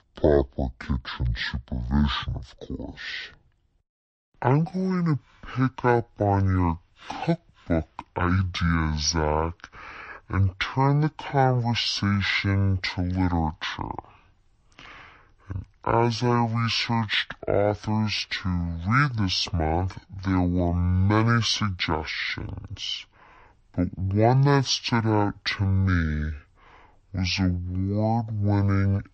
proper kitchen supervision, of course. I'm going to pick up on your cookbook idea, Zach, and turn the conversation to literature. And as I researched authors to read this month, there were many suggestions. But one that stood out to me was award winning